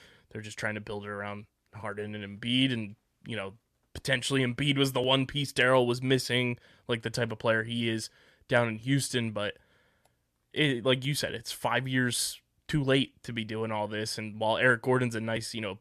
they're just trying to build it around Harden and Embiid. And, you know, potentially Embiid was the one piece Daryl was missing, like the type of player he is down in Houston. But, it, like you said, it's five years too late to be doing all this. And while Eric Gordon's a nice, you know,